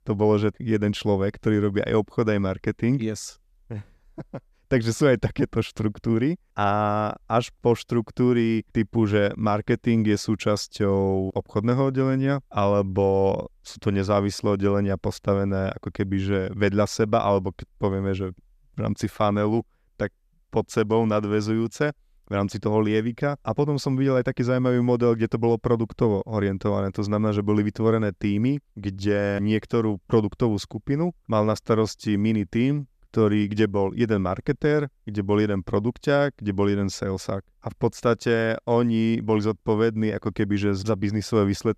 to bolo, že jeden človek, ktorý robí aj obchod, aj marketing. Yes. takže sú aj takéto štruktúry. A až po štruktúry typu, že marketing je súčasťou obchodného oddelenia, alebo sú to nezávislé oddelenia postavené ako keby, že vedľa seba, alebo keď povieme, že v rámci fanelu, tak pod sebou nadvezujúce, v rámci toho lievika. A potom som videl aj taký zaujímavý model, kde to bolo produktovo orientované. To znamená, že boli vytvorené týmy, kde niektorú produktovú skupinu mal na starosti mini tým, ktorý, kde bol jeden marketér, kde bol jeden produkťák, kde bol jeden salesák. A v podstate oni boli zodpovední ako keby že za biznisové